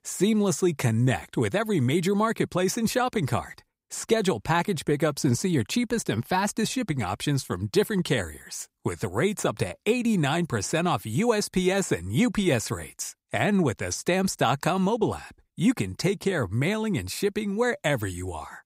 seamlessly connect with every major marketplace and shopping cart. Schedule package pickups and see your cheapest and fastest shipping options from different carriers with rates up to 89% off USPS and UPS rates. And with the stamps.com mobile app, you can take care of mailing and shipping wherever you are.